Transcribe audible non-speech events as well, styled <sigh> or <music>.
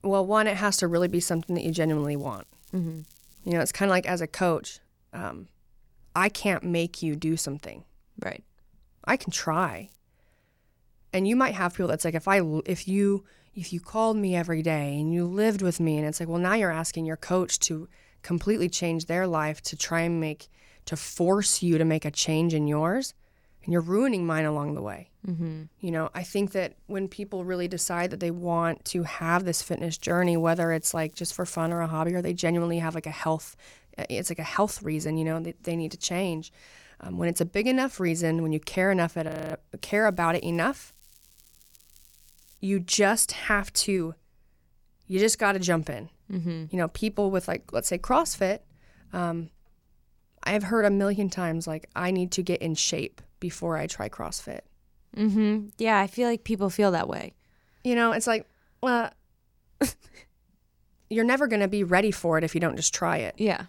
well one it has to really be something that you genuinely want mm-hmm. you know it's kind of like as a coach um i can't make you do something right i can try and you might have people that's like if i if you if you called me every day and you lived with me and it's like well now you're asking your coach to completely change their life to try and make to force you to make a change in yours and you're ruining mine along the way mm-hmm. you know i think that when people really decide that they want to have this fitness journey whether it's like just for fun or a hobby or they genuinely have like a health it's like a health reason, you know. They, they need to change. Um, when it's a big enough reason, when you care enough, at a, care about it enough, you just have to. You just got to jump in. Mm-hmm. You know, people with like, let's say CrossFit. Um, I've heard a million times like, I need to get in shape before I try CrossFit. Mm-hmm. Yeah, I feel like people feel that way. You know, it's like, well, uh, <laughs> you're never gonna be ready for it if you don't just try it. Yeah.